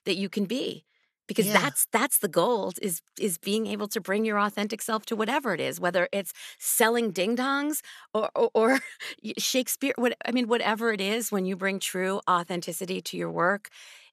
that you can be because yeah. that's that's the goal is is being able to bring your authentic self to whatever it is whether it's selling ding dongs or, or or shakespeare what i mean whatever it is when you bring true authenticity to your work